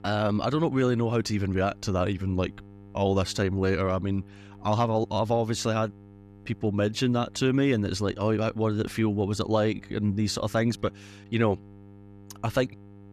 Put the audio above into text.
um i don't really know how to even react to that even like all this time later i mean i'll have a i've obviously had people mention that to me and it's like oh what did it feel what was it like and these sort of things but you know i think